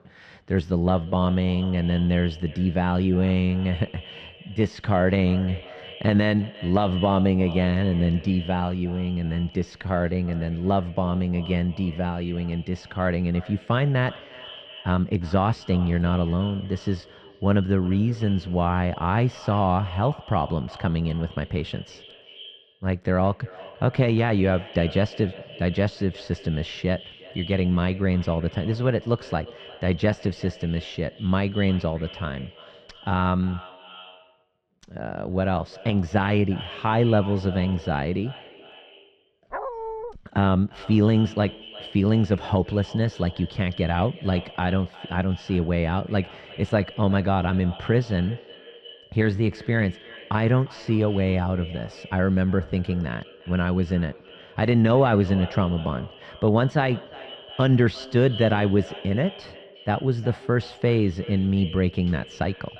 there's the love bombing and then there's the devaluing discarding and then love bombing again and then devaluing and then discarding and then love bombing again devaluing and discarding and if you find that um, exhausting you're not alone this is one of the reasons why i saw health problems coming in with my patients like they're all okay yeah you have digestive digestive system is shit you're getting migraines all the time this is what it looks like digestive system is shit migraines all the time um, uh, what else anxiety high levels of anxiety um, feelings like feelings of hopelessness like you can't get out like i don't i don't see a way out like it's like oh my god i'm in prison here's the experience I don't see a way out of this. I remember thinking that when I was in it. I didn't know I was in a trauma bond. But once I understood that I was in it, that was the first phase in me breaking that cycle.